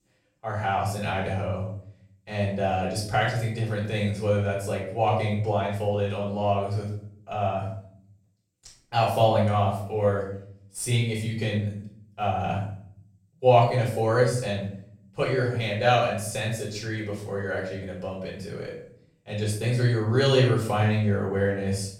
our house in idaho and uh, just practicing different things whether that's like walking blindfolded on logs with uh, out falling off or seeing if you can uh, walk in a forest and put your hand out and sense a tree before you're actually going to bump into it and just things where you're really refining your awareness